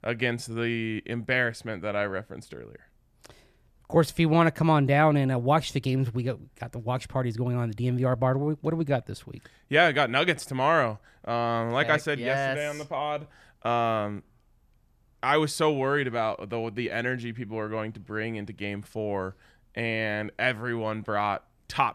against the embarrassment that I referenced earlier. Of course, if you want to come on down and uh, watch the games, we got, we got the watch parties going on the DMVR bar. What do we got this week? Yeah, I got Nuggets tomorrow. Um, like I said yes. yesterday on the pod, um, I was so worried about the, the energy people were going to bring into Game Four, and everyone brought